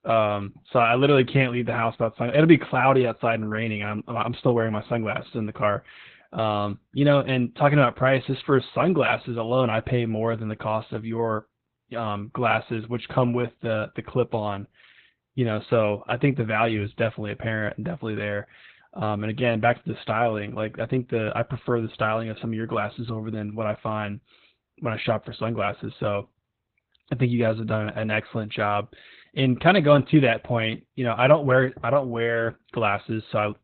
Um, so I literally can't leave the house without sun. It'll be cloudy outside and raining. I'm, I'm still wearing my sunglasses in the car. um, You know, and talking about prices for sunglasses alone, I pay more than the cost of your um glasses which come with the the clip on, you know, so I think the value is definitely apparent and definitely there. Um and again back to the styling. Like I think the I prefer the styling of some of your glasses over than what I find when I shop for sunglasses. So I think you guys have done an excellent job. And kind of going to that point, you know, I don't wear I don't wear glasses. So I